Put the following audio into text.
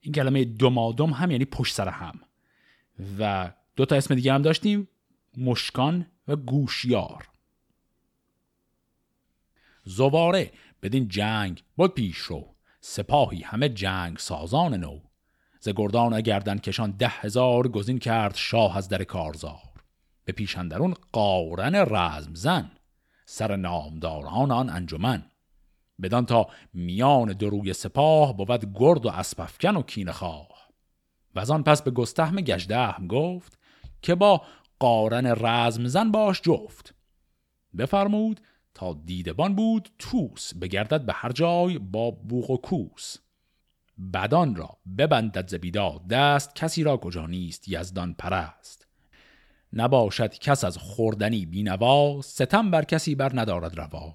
این کلمه دومادم هم یعنی پشت سر هم و دو تا اسم دیگه هم داشتیم مشکان و گوشیار زواره بدین جنگ با پیش رو سپاهی همه جنگ سازان نو ز گردن کشان ده هزار گزین کرد شاه از در کارزار به پیشندرون قارن رزم زن سر نامداران آن انجمن بدان تا میان دروی سپاه بود گرد و اسپفکن و کین خواه آن پس به گستهم گشده هم گفت که با قارن رزمزن باش جفت بفرمود تا دیدبان بود توس بگردد به هر جای با بوغ و کوس بدان را ببندد زبیدا دست کسی را کجا نیست یزدان پرست نباشد کس از خوردنی بینوا ستم بر کسی بر ندارد روا